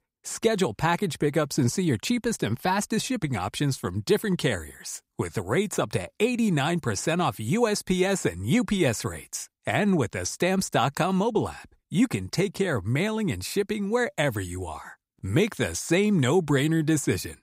Schedule package pickups and see your cheapest and fastest shipping options from different carriers with rates up to 89% off USPS and UPS rates. And with the stamps.com mobile app, you can take care of mailing and shipping wherever you are. Make the same no-brainer decision